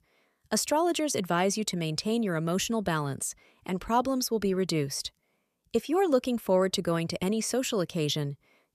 Astrologers advise you to maintain your emotional balance, and problems will be reduced. If you are looking forward to going to any social occasion,